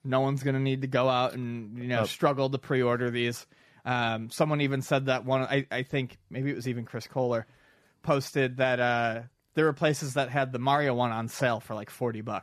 No one's gonna to need to go out and you know oh. struggle to pre-order these. Um, someone even said that one. I, I think maybe it was even Chris Kohler posted that uh, there were places that had the Mario one on sale for like forty